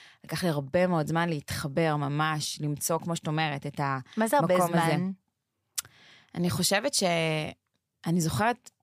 לקח לי הרבה מאוד זמן להתחבר ממש, למצוא, כמו שאת אומרת, את המקום בזמן. הזה. מה זה הרבה זמן? אני חושבת ש... אני זוכרת